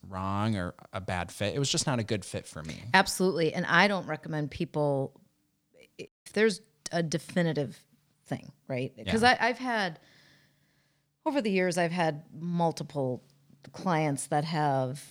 wrong or a bad fit. It was just not a good fit for me. Absolutely, and I don't recommend people if there's a definitive thing, right? Because yeah. I've had. Over the years, I've had multiple clients that have